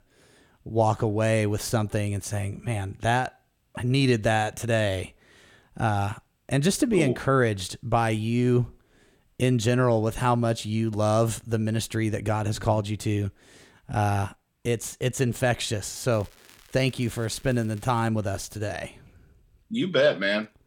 walk away with something and saying, "Man, that." I needed that today, uh, and just to be Ooh. encouraged by you in general with how much you love the ministry that God has called you to, uh, it's it's infectious. So, thank you for spending the time with us today. You bet, man.